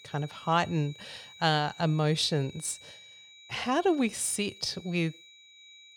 kind of heighten uh, emotions. How do we sit with?